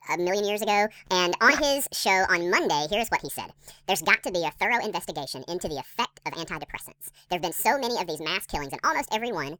a million years ago and on his show on monday here is what he said there's got to be a thorough investigation into the effect of antidepressants there've been so many of these mass killings and almost everyone